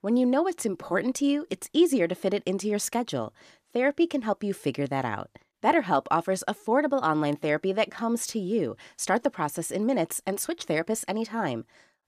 when you know what's important to you it's easier to fit it into your schedule therapy can help you figure that out betterhelp offers affordable online therapy that comes to you start the process in minutes and switch therapists anytime